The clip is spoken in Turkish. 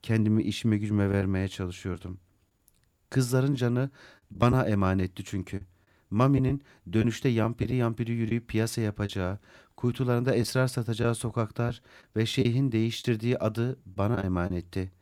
kendimi işime gücüme vermeye çalışıyordum. Kızların canı bana emanetti çünkü. Mami'nin dönüşte yampiri yampiri yürüyüp piyasa yapacağı, kuytularında esrar satacağı sokaklar ve şeyhin değiştirdiği adı bana emanetti.